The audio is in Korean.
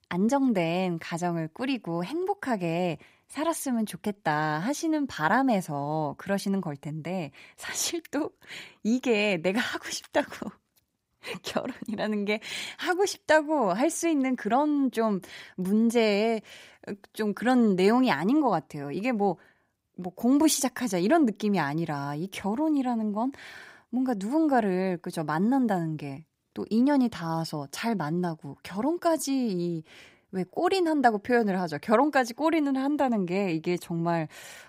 안정된 가정을 꾸리고 행복하게 살았으면 좋겠다 하시는 바람에서 그러시는 걸 텐데, 사실 또 이게 내가 하고 싶다고, 결혼이라는 게 하고 싶다고 할수 있는 그런 좀 문제의 좀 그런 내용이 아닌 것 같아요. 이게 뭐, 뭐 공부 시작하자 이런 느낌이 아니라 이 결혼이라는 건 뭔가 누군가를 그저 그렇죠? 만난다는 게또 인연이 닿아서 잘 만나고 결혼까지 이왜 꼬린 한다고 표현을 하죠? 결혼까지 꼬리는 한다는 게 이게 정말,